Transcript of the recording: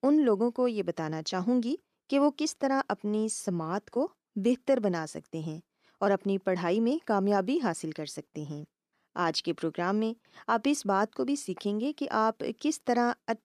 ان لوگوں کو یہ بتانا چاہوں گی کہ وہ کس طرح اپنی سماعت کو بہتر بنا سکتے ہیں اور اپنی پڑھائی میں کامیابی حاصل کر سکتے ہیں آج کے پروگرام میں آپ اس بات کو بھی سیکھیں گے کہ آپ کس طرح